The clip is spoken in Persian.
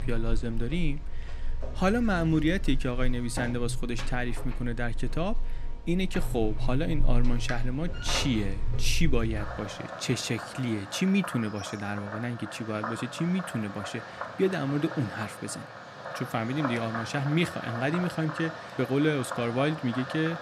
لازم داریم حالا معمولیتی که آقای نویسنده باز خودش تعریف میکنه در کتاب اینه که خب حالا این آرمان شهر ما چیه چی باید باشه چه شکلیه چی میتونه باشه در واقع نه که چی باید باشه چی میتونه باشه بیا در مورد اون حرف بزنیم چون فهمیدیم دیگه آرمان شهر میخوا انقدری میخوایم که به قول اسکار وایلد میگه